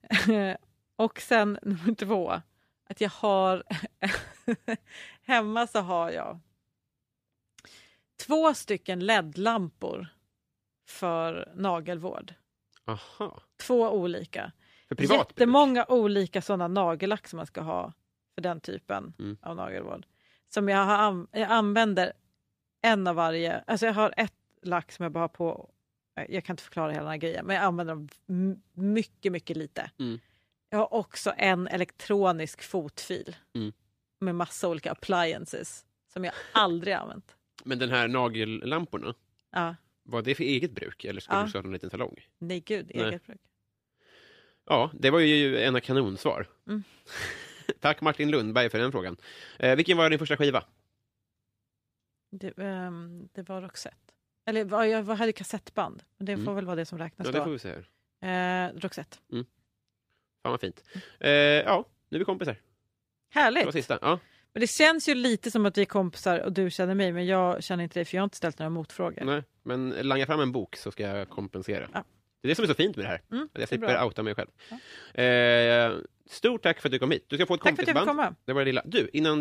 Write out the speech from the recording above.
Och sen nummer två. Att jag har... hemma så har jag två stycken ledlampor för nagelvård. Aha. Två olika. det är många olika sådana nagellack som man ska ha för den typen mm. av nagelvård. Som jag, har, jag använder en av varje, alltså jag har ett lack som jag bara har på, jag kan inte förklara hela den här grejen, men jag använder dem mycket, mycket lite. Mm. Jag har också en elektronisk fotfil mm. med massa olika appliances som jag aldrig har använt. Men den här nagellamporna? Ja. Var det för eget bruk eller skulle ja. du den en liten salong? Nej gud, Nej. eget bruk. Ja, det var ju, ju ena kanonsvar. Mm. Tack Martin Lundberg för den frågan. Eh, vilken var din första skiva? Det, eh, det var Roxette. Eller var, jag hade kassettband, det får mm. väl vara det som räknas ja, det får då. Eh, Roxette. Mm. Fan vad fint. Mm. Eh, ja, nu är vi kompisar. Härligt! Det var sista. Ja. Men det känns ju lite som att vi är kompisar och du känner mig, men jag känner inte dig för jag har inte ställt några motfrågor. Nej, men langa fram en bok så ska jag kompensera. Ja. Det är det som är så fint med det här, att mm, jag slipper outa mig själv. Ja. Eh, stort tack för att du kom hit. Du ska få ett kompisband. Du, innan